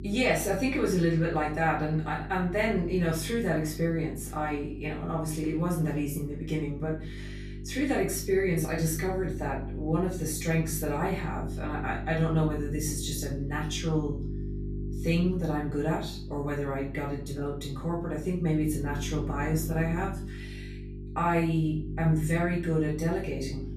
Yes, I think it was a little bit like that, and, and and then you know through that experience, I you know, and obviously it wasn't that easy in the beginning, but. Through that experience, I discovered that one of the strengths that I have, and I, I don't know whether this is just a natural thing that I'm good at or whether I got it developed in corporate. I think maybe it's a natural bias that I have. I am very good at delegating.